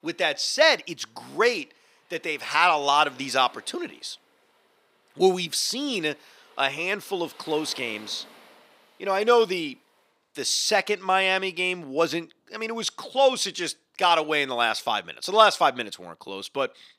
With that said, it's great that they've had a lot of these opportunities well we've seen a handful of close games you know i know the the second miami game wasn't i mean it was close it just got away in the last five minutes so the last five minutes weren't close but